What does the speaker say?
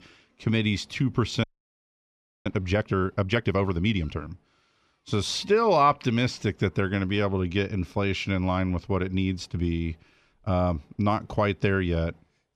committee's 2% objector, objective over the medium term. So still optimistic that they're going to be able to get inflation in line with what it needs to be. Um, not quite there yet.